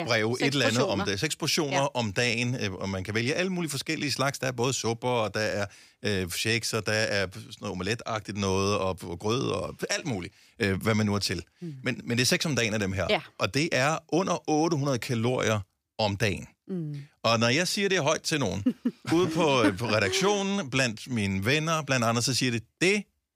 yeah. et eller andet portioner. om det seks portioner yeah. om dagen og man kan vælge alle mulige forskellige slags der er både supper og der er øh, shakes og der er sådan noget noget og, og grød og alt muligt øh, hvad man nu er til mm. men, men det er seks om dagen af dem her yeah. og det er under 800 kalorier om dagen mm. og når jeg siger det højt til nogen ude på, på redaktionen blandt mine venner blandt andre, så siger det det